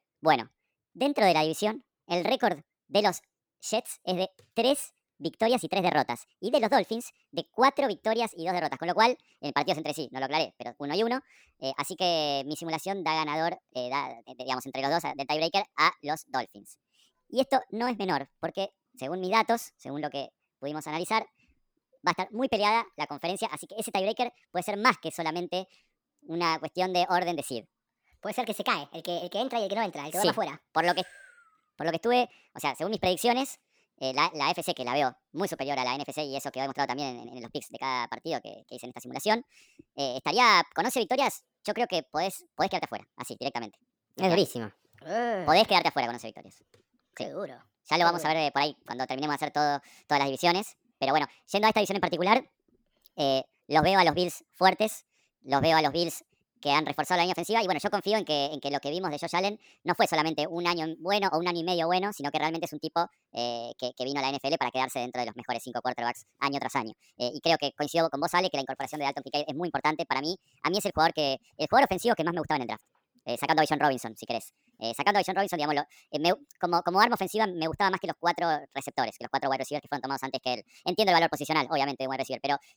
bueno, dentro de la división, el récord de los Jets es de 3 victorias y 3 derrotas. Y de los Dolphins de cuatro victorias y dos derrotas, con lo cual el partido es entre sí, no lo aclaré, pero uno y uno. Eh, así que mi simulación da ganador, eh, da, eh, digamos, entre los dos a, del tiebreaker a los Dolphins. Y esto no es menor, porque según mis datos, según lo que pudimos analizar, va a estar muy peleada la conferencia, así que ese tiebreaker puede ser más que solamente... Una cuestión de orden de SID. Puede ser que se cae el que, el que entra y el que no entra, el que va para afuera. Por lo que estuve, o sea, según mis predicciones, eh, la, la FC, que la veo muy superior a la NFC, y eso quedó demostrado también en, en, en los picks de cada partido que, que hice en esta simulación, eh, estaría con 11 victorias. Yo creo que podés, podés quedarte afuera, así, directamente. Es ahí, durísimo. Uh, Podés quedarte afuera con 11 victorias. Seguro. Sí. Ya lo vamos duro. a ver por ahí cuando terminemos de hacer todo, todas las divisiones. Pero bueno, yendo a esta división en particular, eh, los veo a los Bills fuertes, los veo a los Bills que han reforzado la línea ofensiva. Y bueno, yo confío en que, en que lo que vimos de Josh Allen no fue solamente un año bueno o un año y medio bueno, sino que realmente es un tipo. Eh, que, que vino a la NFL para quedarse dentro de los mejores cinco quarterbacks año tras año. Eh, y creo que coincido con vos, Ale, que la incorporación de Dalton Kikade es muy importante para mí. A mí es el jugador que. el jugador ofensivo que más me gustaba en el draft. Eh, sacando a Bijon Robinson, si querés. Eh, sacando a Bijon Robinson, digámoslo... Eh, me como, como arma ofensiva, me gustaba más que los cuatro receptores, que los cuatro wide receivers que fueron tomados antes que él. Entiendo el valor posicional, obviamente, de un wide receiver, pero